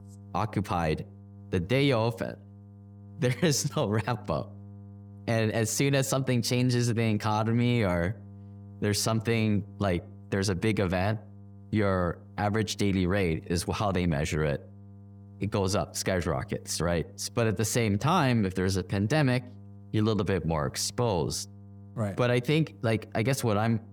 occupied the day you open. There is no wrap up, and as soon as something changes in the economy or there's something like. There's a big event. Your average daily rate is how they measure it. It goes up, rockets, right? But at the same time, if there's a pandemic, you're a little bit more exposed. Right. But I think like, I guess what I'm